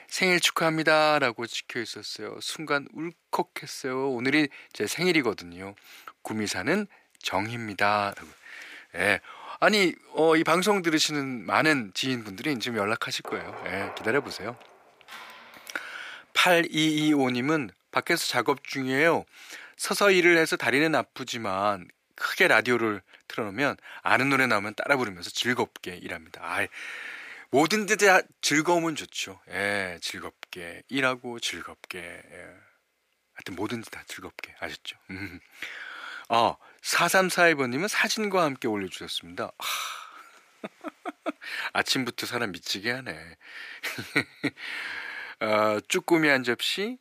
생일 축하합니다라고 지켜 있었어요. 순간 울컥했어요. 오늘이 제 생일이거든요. 구미 사는 정입니다 예. 아니 어, 이 방송 들으시는 많은 지인분들이 지금 연락하실 거예요 예, 기다려 보세요 8.2.2.5 님은 밖에서 작업 중이에요 서서 일을 해서 다리는 아프지만 크게 라디오를 틀어놓으면 아는 노래 나오면 따라 부르면서 즐겁게 일합니다 모든 데다 즐거우면 좋죠 예, 즐겁게 일하고 즐겁게 예. 하여튼 모든 데다 즐겁게 아셨죠 아 음. 어, 4341번님은 사진과 함께 올려주셨습니다. 아, 아침부터 사람 미치게 하네. 어, 쭈꾸미 한 접시,